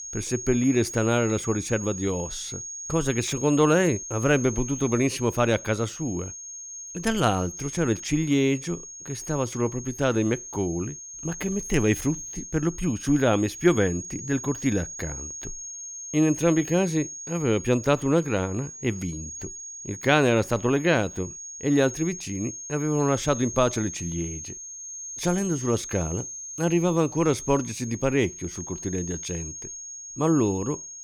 per seppellire e stanare la sua riserva di ossa, cosa che secondo lei avrebbe potuto benissimo fare a casa sua. E dall'altro c'era il ciliegio che stava sulla proprietà dei meccoli, ma che metteva i frutti per lo più sui rami spioventi del cortile accanto. In entrambi i casi aveva piantato una grana e vinto. Il cane era stato legato e gli altri vicini avevano lasciato in pace le ciliegie. Salendo sulla scala, arrivava ancora a sporgersi di parecchio sul cortile adiacente, ma loro